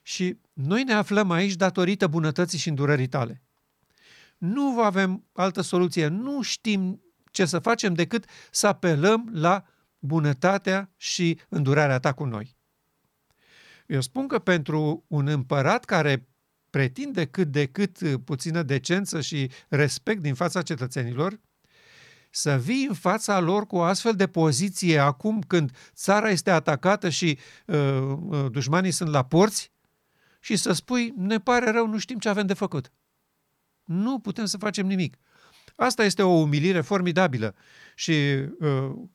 și noi ne aflăm aici datorită bunătății și îndurării tale. Nu avem altă soluție, nu știm ce să facem decât să apelăm la bunătatea și îndurarea ta cu noi. Eu spun că pentru un împărat care pretinde cât de cât puțină decență și respect din fața cetățenilor, să vii în fața lor cu o astfel de poziție acum când țara este atacată și uh, dușmanii sunt la porți și să spui, ne pare rău, nu știm ce avem de făcut. Nu putem să facem nimic. Asta este o umilire formidabilă. Și